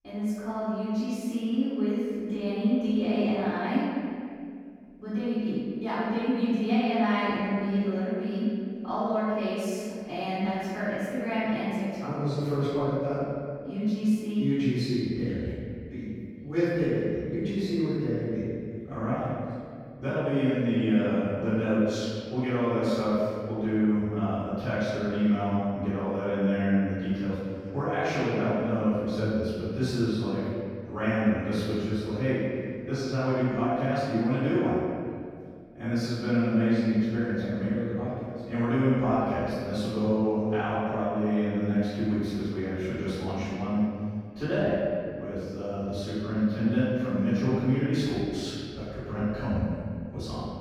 and it's called ugc with danny d-a-n-i with danny b yeah with danny b d-a-n-i and then b the letter b all lowercase and that's for instagram and tiktok what was the first part of that ugc ugc danny U-G-C, with b danny. with danny b ugc with danny b all right On instagram. That'll be in the uh, the notes. We'll get all that stuff. We'll do uh, a text or an email and get all that in there and the details. We're actually—I don't know if we said this, but this is like random. This was just like, hey, this is how we do podcasts. Do you want to do one? And this has been an amazing experience After for me doing a podcast. And we're doing a podcast, and this will go out probably in the next two weeks because we actually just launched one today oh, with right. uh, the superintendent from Mitchell Community Schools, Dr. Brent Comer. Was on